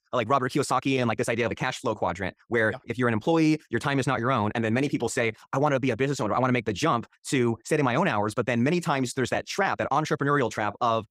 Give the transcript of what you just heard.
uh, like Robert Kiyosaki and like this idea of a cash flow quadrant, where yeah. if you're an employee, your time is not your own. And then many people say, I want to be a business owner. I want to make the jump to setting my own hours. But then many times there's that trap, that entrepreneurial trap of